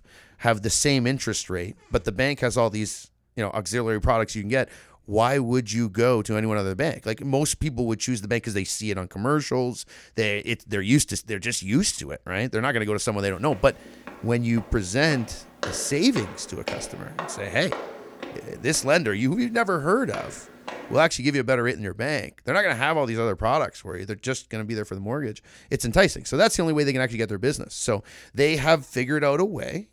have the same interest rate but the bank has all these you know auxiliary products you can get why would you go to anyone other than the bank? Like most people would choose the bank because they see it on commercials. They are used to, they're just used to it, right? They're not going to go to someone they don't know. But when you present a savings to a customer and say, "Hey, this lender you who you've never heard of will actually give you a better rate than your bank," they're not going to have all these other products for you. They're just going to be there for the mortgage. It's enticing, so that's the only way they can actually get their business. So they have figured out a way.